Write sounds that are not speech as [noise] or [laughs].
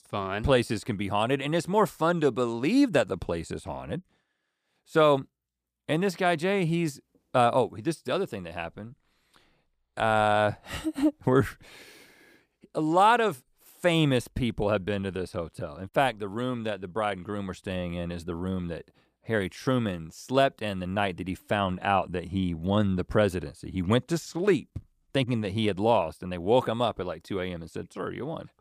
fun. places can be haunted, and it's more fun to believe that the place is haunted. So, and this guy, Jay, he's. Uh, oh, this is the other thing that happened. Uh, [laughs] we're Uh A lot of. Famous people have been to this hotel. In fact, the room that the bride and groom were staying in is the room that Harry Truman slept in the night that he found out that he won the presidency. He went to sleep thinking that he had lost, and they woke him up at like 2 a.m. and said, "Sir, you won." Huh.